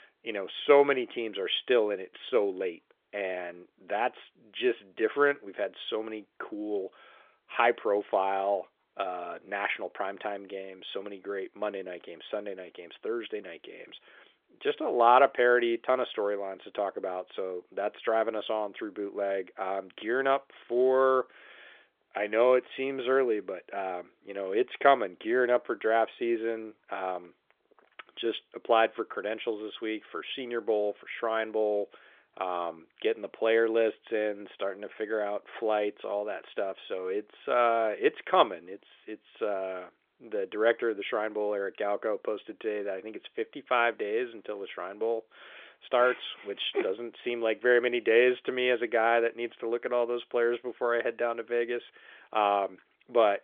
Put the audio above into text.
you know so many teams are still in it so late and that's just different we've had so many cool high profile uh national primetime games so many great monday night games sunday night games thursday night games just a lot of parody ton of storylines to talk about so that's driving us on through bootleg i'm gearing up for I know it seems early, but um, you know it's coming. Gearing up for draft season. Um, just applied for credentials this week for Senior Bowl, for Shrine Bowl. Um, getting the player lists in, starting to figure out flights, all that stuff. So it's uh, it's coming. It's it's. Uh, the director of the Shrine Bowl, Eric Galco, posted today that I think it's 55 days until the Shrine Bowl starts, which doesn't seem like very many days to me as a guy that needs to look at all those players before I head down to Vegas. Um, but